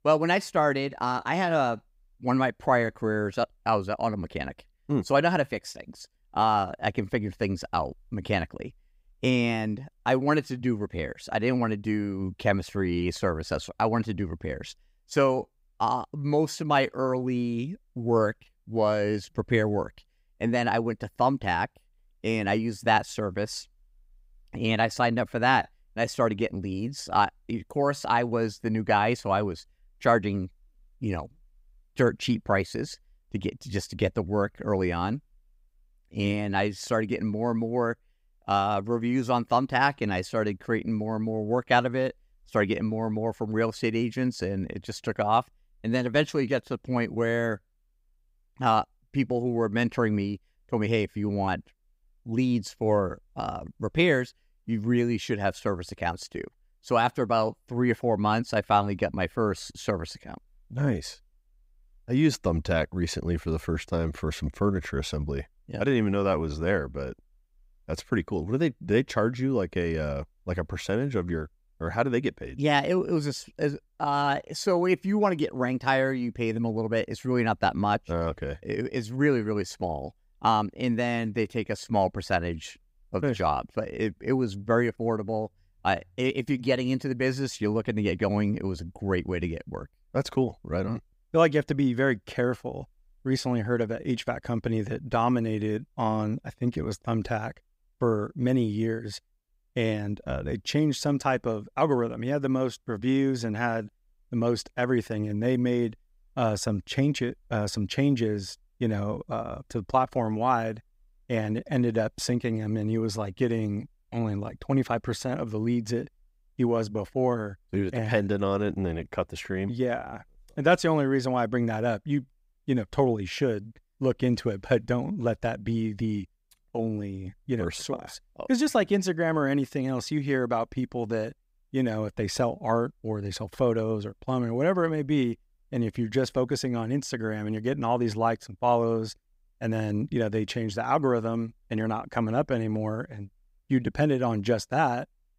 Well, when I started, uh, I had a, one of my prior careers, I was an auto mechanic. Mm. So I know how to fix things. Uh, I can figure things out mechanically. And I wanted to do repairs. I didn't want to do chemistry services. I wanted to do repairs. So uh, most of my early work was prepare work. And then I went to Thumbtack and I used that service. And I signed up for that and I started getting leads. Uh, of course, I was the new guy. So I was charging, you know, Dirt cheap prices to get to just to get the work early on. And I started getting more and more uh, reviews on Thumbtack and I started creating more and more work out of it. Started getting more and more from real estate agents and it just took off. And then eventually got to the point where uh, people who were mentoring me told me, Hey, if you want leads for uh, repairs, you really should have service accounts too. So after about three or four months, I finally got my first service account. Nice. I used Thumbtack recently for the first time for some furniture assembly. Yeah. I didn't even know that was there, but that's pretty cool. What Do they do they charge you like a uh, like a percentage of your or how do they get paid? Yeah, it, it was just uh, so if you want to get ranked higher, you pay them a little bit. It's really not that much. Uh, okay, it, it's really really small. Um, and then they take a small percentage of yeah. the job, but so it, it was very affordable. Uh, if you're getting into the business, you're looking to get going, it was a great way to get work. That's cool. Right on. I Feel like you have to be very careful. Recently heard of a HVAC company that dominated on, I think it was Thumbtack for many years, and uh, they changed some type of algorithm. He had the most reviews and had the most everything, and they made uh, some changes, uh, some changes, you know, uh, to the platform wide, and ended up sinking him. And he was like getting only like twenty five percent of the leads it he was before. So he was and, dependent on it, and then it cut the stream. Yeah. And that's the only reason why I bring that up. You, you know, totally should look into it, but don't let that be the only you know source. Because just like Instagram or anything else, you hear about people that you know if they sell art or they sell photos or plumbing or whatever it may be. And if you're just focusing on Instagram and you're getting all these likes and follows, and then you know they change the algorithm and you're not coming up anymore, and you depended on just that,